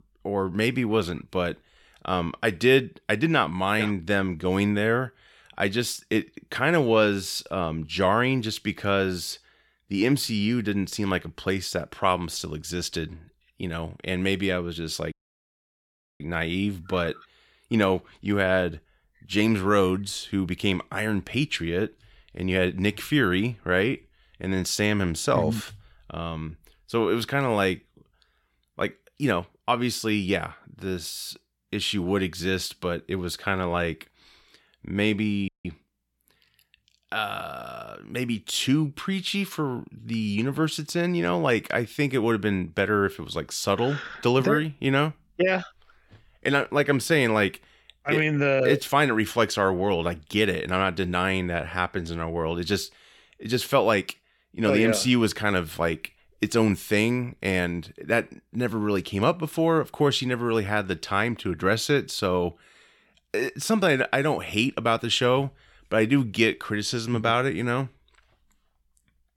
or maybe wasn't, but um, I did I did not mind yeah. them going there. I just it kind of was um, jarring just because the MCU didn't seem like a place that problem still existed. You know, and maybe I was just like naive, but you know, you had James Rhodes who became Iron Patriot and you had nick fury right and then sam himself mm-hmm. um so it was kind of like like you know obviously yeah this issue would exist but it was kind of like maybe uh maybe too preachy for the universe it's in you know like i think it would have been better if it was like subtle delivery that, you know yeah and I, like i'm saying like i it, mean the it's fine it reflects our world i get it and i'm not denying that happens in our world it just it just felt like you know oh, the yeah. mcu was kind of like its own thing and that never really came up before of course you never really had the time to address it so it's something i don't hate about the show but i do get criticism about it you know